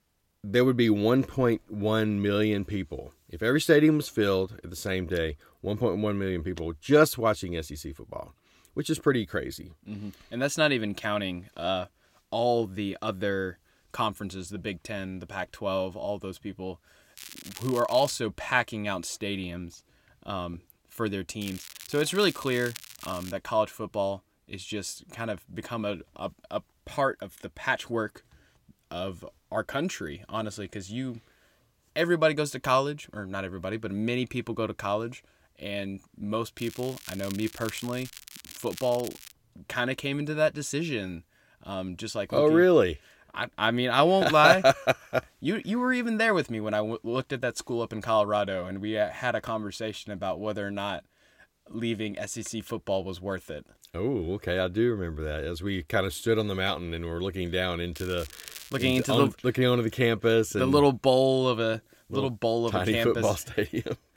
there would be 1.1 million people. If every stadium was filled at the same day, 1.1 million people just watching SEC football, which is pretty crazy. Mm-hmm. And that's not even counting uh, all the other conferences, the Big Ten, the Pac 12, all those people who are also packing out stadiums. Um, for their teams so it's really clear um, that college football is just kind of become a, a, a part of the patchwork of our country honestly because you everybody goes to college or not everybody but many people go to college and most people i know me personally football kind of came into that decision um, just like Oh really I, I mean I won't lie. You you were even there with me when I w- looked at that school up in Colorado and we had a conversation about whether or not leaving SEC football was worth it. Oh, okay, I do remember that. As we kind of stood on the mountain and were looking down into the looking into, into the on, looking onto the campus the and little bowl of a little, little bowl of tiny a campus football stadium.